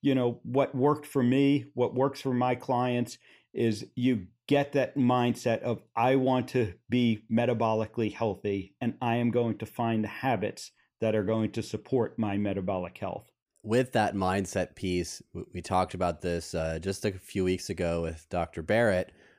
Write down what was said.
you know, what worked for me, what works for my clients is you get that mindset of, I want to be metabolically healthy and I am going to find the habits that are going to support my metabolic health. With that mindset piece, we talked about this uh, just a few weeks ago with Dr. Barrett